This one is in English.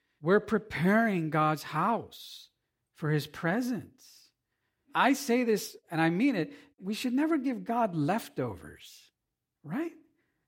we're preparing God's house for his presence. I say this, and I mean it. We should never give God leftovers, right?